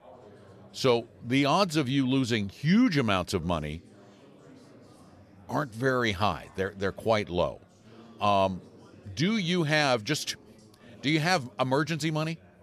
so the odds of you losing huge amounts of money aren't very high they're they're quite low um do you have just do you have emergency money?